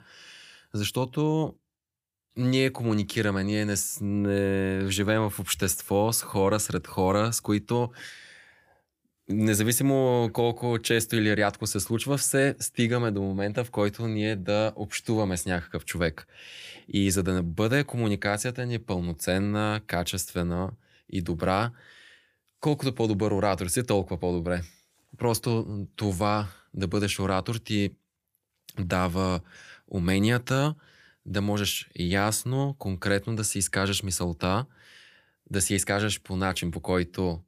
Защото ние комуникираме, ние не, не живеем в общество с хора, сред хора, с които независимо колко често или рядко се случва, все стигаме до момента, в който ние да общуваме с някакъв човек. И за да не бъде комуникацията ни е пълноценна, качествена и добра, колкото е по-добър оратор си, толкова по-добре. Просто това да бъдеш оратор ти дава уменията да можеш ясно, конкретно да си изкажеш мисълта, да си я изкажеш по начин, по който